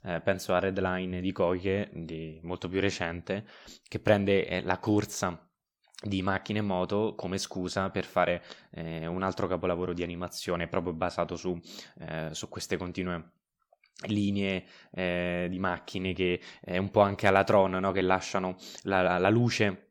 eh, penso a Redline di Kogie, molto più recente, che prende eh, la corsa di macchine e moto come scusa per fare eh, un altro capolavoro di animazione. Proprio basato su, eh, su queste continue linee eh, di macchine che è eh, un po' anche alla Tron, no? che lasciano la, la, la luce.